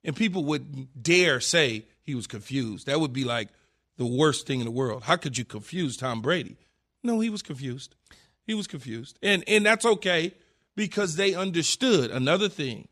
And people would dare say he was confused. That would be like the worst thing in the world. How could you confuse Tom Brady? No, he was confused. He was confused. And, and that's OK because they understood another thing